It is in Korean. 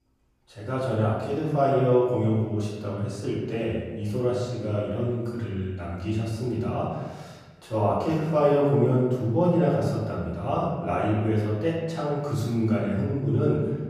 제가 전에 아케이드 파이어 공연 보고 싶다고 했을 때 이소라 씨가 이런 글을 남기셨습니다. 저 아케이드 파이어 공연 두 번이나 갔었답니다. 라이브에서 떼창 그 순간의 흥분은